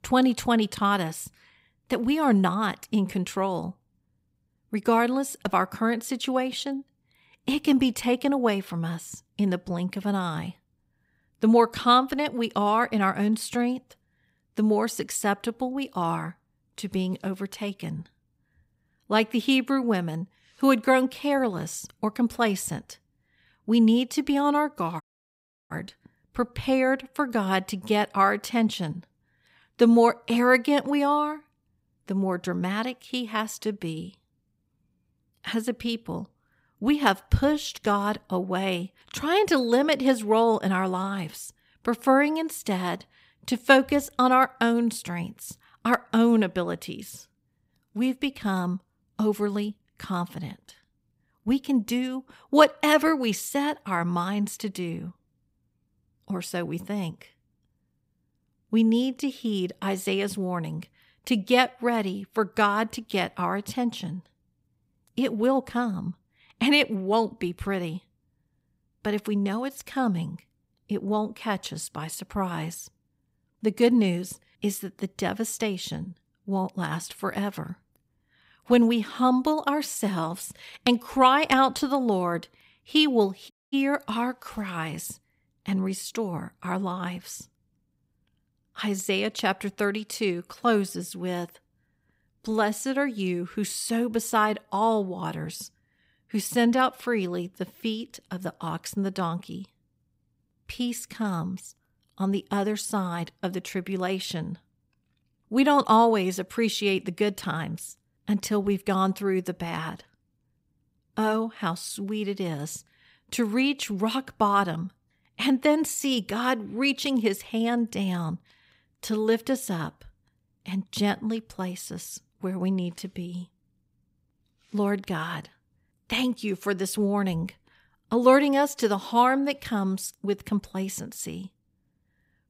taught us that we are not in control. Regardless of our current situation, it can be taken away from us in the blink of an eye the more confident we are in our own strength the more susceptible we are to being overtaken like the hebrew women who had grown careless or complacent we need to be on our guard prepared for god to get our attention the more arrogant we are the more dramatic he has to be as a people we have pushed God away, trying to limit his role in our lives, preferring instead to focus on our own strengths, our own abilities. We've become overly confident. We can do whatever we set our minds to do, or so we think. We need to heed Isaiah's warning to get ready for God to get our attention. It will come. And it won't be pretty. But if we know it's coming, it won't catch us by surprise. The good news is that the devastation won't last forever. When we humble ourselves and cry out to the Lord, He will hear our cries and restore our lives. Isaiah chapter 32 closes with Blessed are you who sow beside all waters. Who send out freely the feet of the ox and the donkey? Peace comes on the other side of the tribulation. We don't always appreciate the good times until we've gone through the bad. Oh, how sweet it is to reach rock bottom and then see God reaching His hand down to lift us up and gently place us where we need to be. Lord God, Thank you for this warning, alerting us to the harm that comes with complacency.